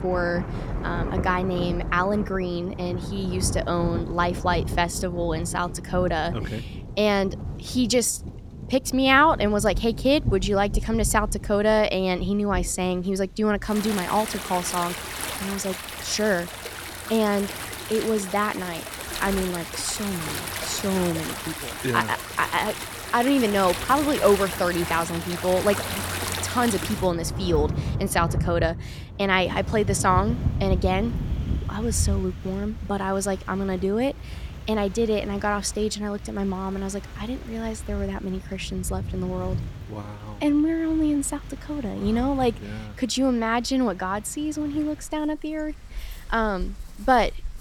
um, a guy named Alan Green, and he used to own Lifelight Festival in South Dakota. Okay. and he just picked me out and was like, "Hey, kid, would you like to come to South Dakota?" And he knew I sang. He was like, "Do you want to come do my altar call song?" And I was like, "Sure." And it was that night. I mean, like so many, so many people. Yeah. I, I, I I don't even know, probably over 30,000 people, like tons of people in this field in South Dakota. And I I played the song and again, I was so lukewarm, but I was like I'm going to do it, and I did it and I got off stage and I looked at my mom and I was like I didn't realize there were that many Christians left in the world. Wow. And we're only in South Dakota, wow. you know? Like yeah. could you imagine what God sees when he looks down at the earth? Um, but